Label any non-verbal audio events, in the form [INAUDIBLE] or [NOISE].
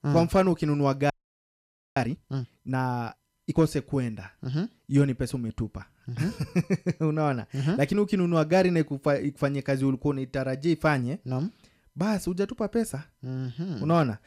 kwa mfano ukinunua gari, mm. mm-hmm. mm-hmm. [LAUGHS] mm-hmm. gari na ikose kwendahiyo